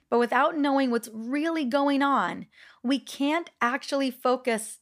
But without knowing what's really going on, we can't actually focus